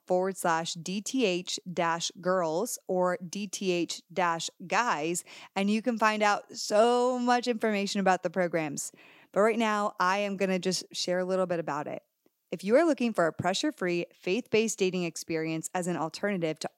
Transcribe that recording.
forward slash DTH dash girls or DTH dash guys, and you can find out so much information about the programs. But right now, I am going to just share a little bit about it. If you are looking for a pressure free, faith based dating experience as an alternative to